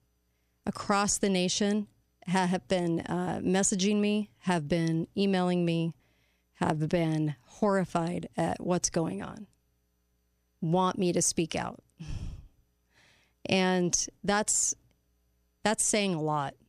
across the nation have been uh, messaging me have been emailing me have been horrified at what's going on want me to speak out and that's that's saying a lot